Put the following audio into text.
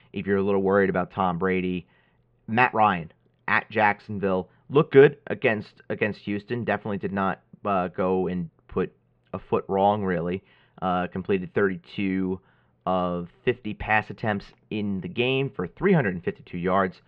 if you're a little worried about Tom Brady, Matt Ryan at Jacksonville Look good against against Houston. Definitely did not uh, go in. A foot wrong, really. Uh, completed 32 of 50 pass attempts in the game for 352 yards.